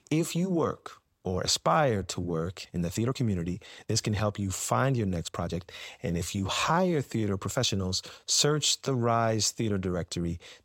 If you work or aspire to work in the theater community, this can help you find your next project. And if you hire theater professionals, search the Rise Theater directory